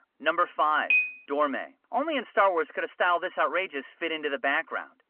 Number 5. Dorme. Only in Star Wars could a style this outrageous fit into the background.